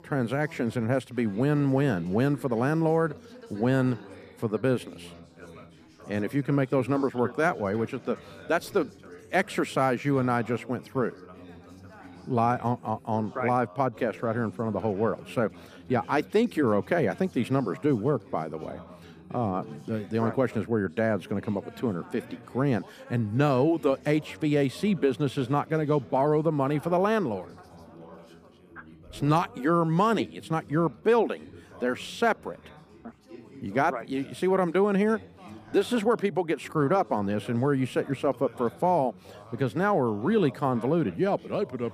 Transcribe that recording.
transactions and it has to be win win. Win for the landlord, win for the business. And if you can make those numbers work that way, which is the that's the exercise you and I just went through live on, on, on right. live podcast right here in front of the whole world. So yeah, I think you're okay. I think these numbers do work, by the way. Uh the the right. only question is where your dad's going to come up with 250 grand. And no, the H V A C business is not going to go borrow the money for the landlord. It's not your money, it's not your building. They're separate. You got right. you, you see what I'm doing here? This is where people get screwed up on this and where you set yourself up for a fall because now we're really convoluted. Yeah, but I put